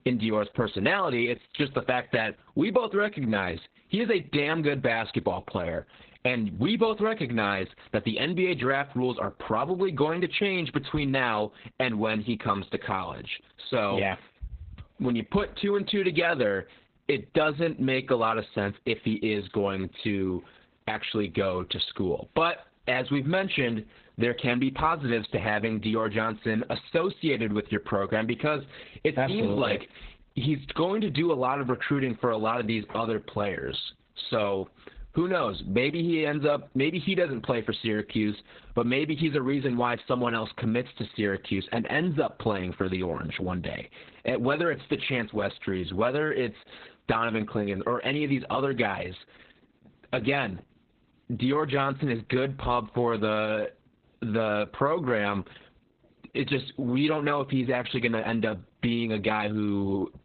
in Dior's personality, it's just the fact that we both recognize he is a damn good basketball player. And we both recognize that the NBA draft rules are probably going to change between now and when he comes to college. So, yeah. when you put two and two together, it doesn't make a lot of sense if he is going to actually go to school. But as we've mentioned, there can be positives to having Dior Johnson associated with your program because it Absolutely. seems like he's going to do a lot of recruiting for a lot of these other players. So,. Who knows? Maybe he ends up, maybe he doesn't play for Syracuse, but maybe he's a reason why someone else commits to Syracuse and ends up playing for the Orange one day. And whether it's the chance Westries, whether it's Donovan Klingon, or any of these other guys. Again, Dior Johnson is good pub for the the program. It's just we don't know if he's actually going to end up being a guy who